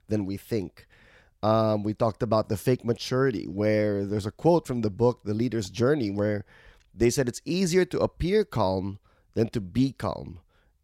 than we think. Um, we talked about the fake maturity, where there's a quote from the book "The Leader's Journey," where they said it's easier to appear calm than to be calm,